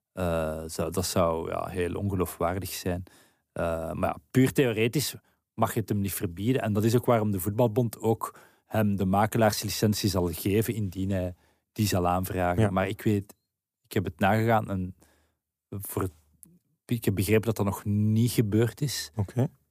zou, dat zou ja, heel ongeloofwaardig zijn. Uh, maar ja, puur theoretisch mag je het hem niet verbieden. En dat is ook waarom de Voetbalbond ook hem de makelaarslicentie zal geven indien hij die zal aanvragen. Ja. Maar ik weet, ik heb het nagegaan en voor het, ik heb begrepen dat dat nog niet gebeurd is. Okay.